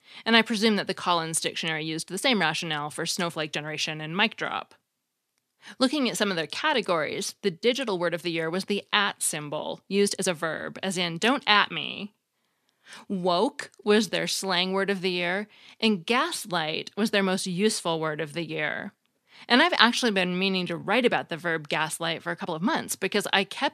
And I presume that the Collins Dictionary used the same rationale for snowflake generation and mic drop looking at some of their categories the digital word of the year was the at symbol used as a verb as in don't at me woke was their slang word of the year and gaslight was their most useful word of the year. and i've actually been meaning to write about the verb gaslight for a couple of months because i